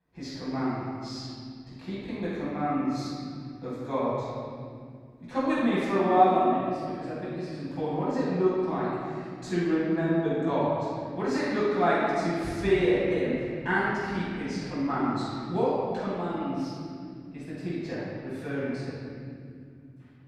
his commands to keeping the commands of god you come with me for a while on this because i think this is important what does it look like to remember god what does it look like to fear him and keep his commands what commands is the teacher referring to